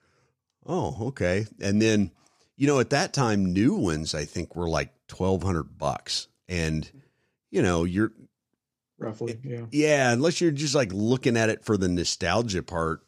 oh okay and then you know at that time new ones I think were like 1200 bucks and you know you're roughly yeah yeah unless you're just like looking at it for the nostalgia part